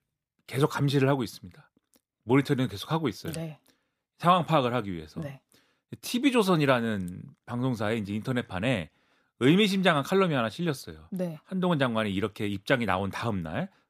계속 감시를 하고 있습니다 모니터링 을 계속 하고 있어요 네. 상황 파악을 하기 위해서 네. TV 조선이라는 방송사의 이제 인터넷판에 의미심장한 칼럼이 하나 실렸어요 네. 한동훈 장관이 이렇게 입장이 나온 다음 날